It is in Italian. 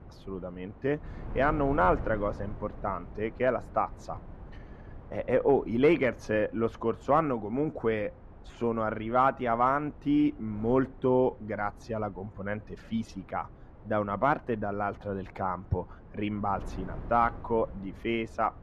assolutamente, e hanno un'altra cosa importante, che è la stazza. Eh, oh, I Lakers lo scorso anno comunque sono arrivati avanti molto grazie alla componente fisica da una parte e dall'altra del campo, rimbalzi in attacco, difesa,